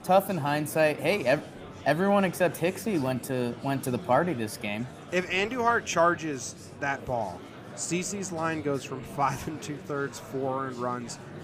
tough in hindsight. Hey, ev- everyone except hixey went to went to the party this game. If Andrew Hart charges that ball, Cece's line goes from five and two thirds four earned runs